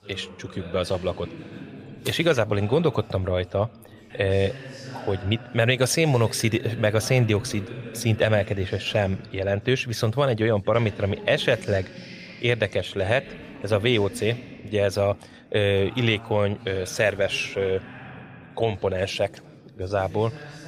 és csukjuk be az ablakot. És igazából én gondolkodtam rajta, hogy mit, mert még a szénmonoxid meg a széndiokszid szint emelkedése sem jelentős, viszont van egy olyan paraméter, ami esetleg érdekes lehet, ez a VOC, ugye ez a ilékony szerves ö, komponensek igazából